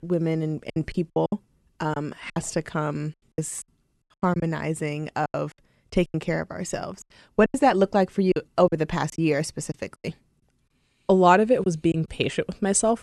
women and, and people, um, has to come this harmonizing of taking care of ourselves. What does that look like for you over the past year specifically? a lot of it was being patient with myself